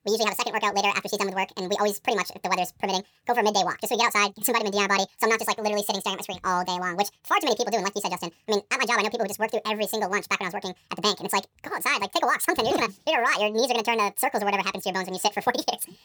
We usually have a second workout later after she's done with work. And we always, pretty much, if the weather is permitting, go for a midday walk just so we get outside, get some vitamin D on our body. So I'm not just like literally sitting staring at my screen all day long, which far too many people do. And like you said, Justin, I mean, at my job, I know people who just work through every single lunch back when I was working at the bank. And it's like, Go outside, like take a walk, something. You're just gonna, you're gonna rot. Your knees are gonna turn to circles or whatever happens to your bones when you sit for forty years.